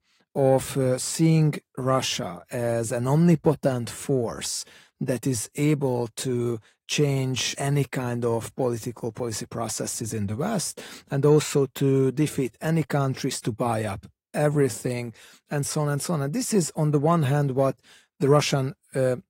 of uh, seeing russia as an omnipotent force that is able to Change any kind of political policy processes in the West and also to defeat any countries to buy up everything and so on and so on. And this is, on the one hand, what the Russian uh,